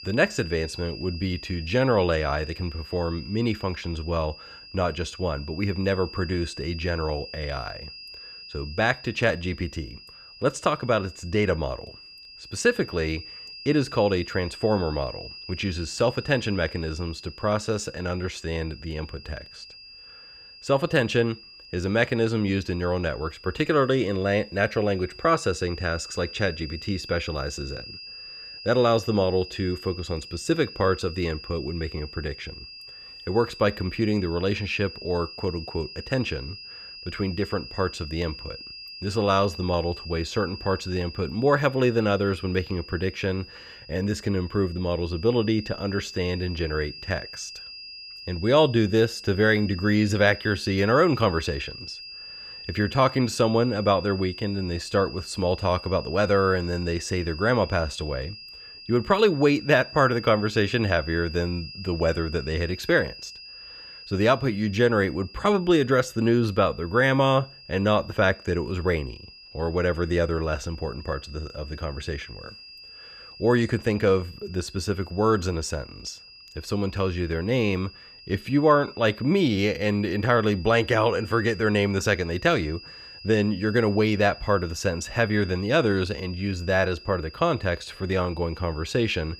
The next advancement would be to general AI that can perform many functions well, not just one, but we have never produced a general AI. So, back to ChatGPT. Let's talk about its data model. Specifically, it is called a transformer model, which uses self attention mechanisms to process and understand the input text. Self attention is a mechanism used in neural networks, particularly in natural language processing tasks like ChatGPT specializes in. That allows the model to focus on specific parts of the input when making a prediction. It works by computing the relationship or quote unquote attention between different parts of the input. This allows the model to weigh certain parts of the input more heavily than others when making a prediction, and this can improve the model's ability to understand and generate text. And we all do this to varying degrees of accuracy in our own conversations. If you're talking to someone about their weekend and they start with small talk about the weather and then they say their grandma passed away, you would probably weight that part of the conversation heavier than the weather that they had experienced. So, the output you generate would probably address the news about their grandma and not the fact that it was rainy or whatever the other less important parts of the, of the conversation were. Or you could think of the specific words in a sentence. If someone tells you their name, if you aren't like me and entirely blank out and forget their name the second they tell you, then you're gonna weigh that part of the sentence heavier than the others and use that as part of the context for the ongoing conversation